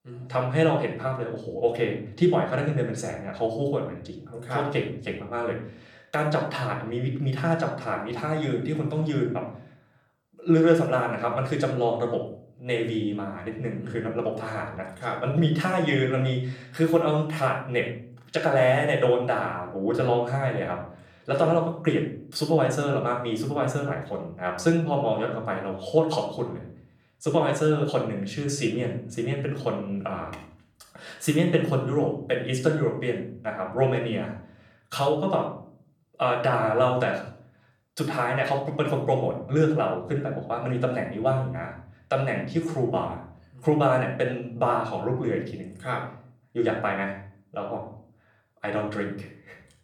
ทําให้เราเห็นภาพเลยโอ้โหโอเคที่บ่อยเขาได้เงินเดือนเป็นแสนเนี่ยเขาคู่ควรมันจริงเขาโคตรเก่งเก่งมากๆเลยการจับถาดมีีมีท่าจับถาดมีท่ายืนที่คนต้องยืนแบบเรือสำราญนะครับมันคือจําลองระบบนวีมานิดหนึ่งคือระบบทหารนะมันมีท่ายืนมันมีคือคนเอาถาดเน็บจักรแล้เนี่ยโดนด่าโอ้โหจะร้องไห้เลยครับแล้วตอนนั้นเราก็เกลียดซูเปอร์วิเซอร์เรามากมีซูเปอร์วิเซอร์หลายคนนะครับซึ่งพอมองย้อนกลับไปเราโคตรขอบคุณเลยซูเปอร์วิเซอร์คนหนึ่งชื่อซีเมียนซีเมียนเป็นคนอ่าซีเมียนเป็นคนยุโรปเป็นอีสตเทิร์โรเปียนนะครับโรมาเนียเขาก็แบบอ่าดาเราแต่สุดท้ายเนี่ยเขาเป็นคนโปรโมทเลือกเราขึ้นไปบอกว่ามันมีตําแหน่งนี้ว่างอยู่นะตาแหน่งที่ครูบาครูบาเนี่ยเป็นบาร์ของลูกเรืออีกทีหนึ่งครับอยู่อยากไปไหมแล้วเาบอก I don't drink